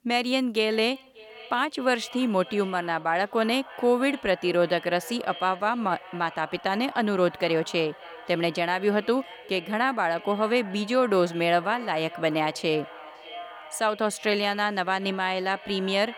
Marion ગેલે પાંચ વર્ષથી મોટી ઉંમરના બાળકોને કોવિડ પ્રતિરોધક રસી અપાવવા માતા પિતાને અનુરોધ કર્યો છે તેમણે જણાવ્યું હતું કે ઘણા બાળકો હવે બીજો ડોઝ મેળવવા લાયક બન્યા છે સાઉથ ઓસ્ટ્રેલિયાના નવા નિમાયેલા પ્રીમિયર